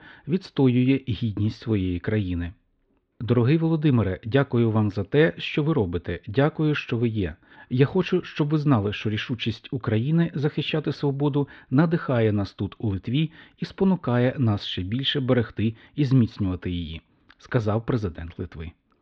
відстоює гідність своєї країни. Дорогий Володимире, дякую вам за те, що ви робите. Дякую, що ви є. Я хочу, щоб ви знали, що рішучість України захищати свободу надихає нас тут у Литві і спонукає нас ще більше берегти і зміцнювати її. Сказав президент Литви.